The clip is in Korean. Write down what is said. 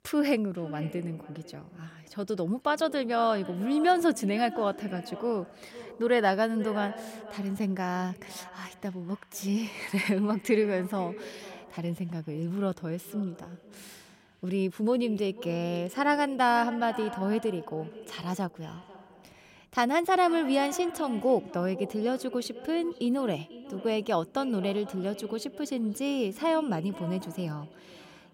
F행으로 만드는 곡이죠. 아, 저도 너무 빠져들면 이거 울면서 진행할 것 같아가지고 노래 나가는 동안 다른 생각, 아, 이따 뭐 먹지? 음악 들으면서 다른 생각을 일부러 더 했습니다. 우리 부모님들께 사랑한다 한마디 더 해드리고 잘하자고요. 단한 사람을 위한 신청곡 너에게 들려주고 싶은 이 노래 누구에게 어떤 노래를 들려주고 싶으신지 사연 많이 보내주세요.